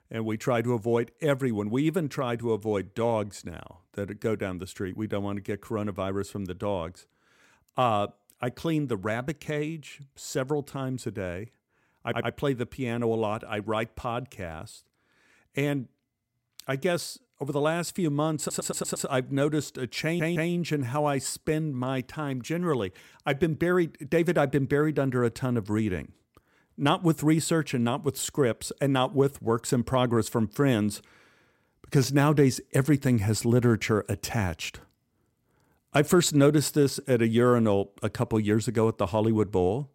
And we try to avoid everyone. We even try to avoid dogs now that go down the street. We don't want to get coronavirus from the dogs. Uh, I clean the rabbit cage several times a day. I play the piano a lot. I write podcasts. And I guess over the last few months, I've noticed a change in how I spend my time generally. I've been buried, David, I've been buried under a ton of reading. Not with research and not with scripts and not with works in progress from friends, because nowadays everything has literature attached. I first noticed this at a urinal a couple years ago at the Hollywood Bowl.